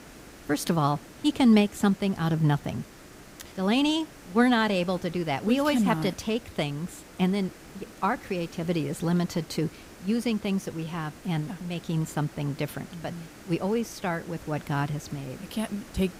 First of all, he can make something out of nothing. Delaney, we're not able to do that. We, we always cannot. have to take things and then our creativity is limited to using things that we have and yeah. making something different. Mm-hmm. But we always start with what God has made. I can't take